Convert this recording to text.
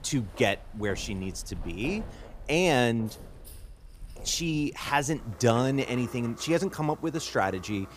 to get where she needs to be. And she hasn't done anything, she hasn't come up with a strategy.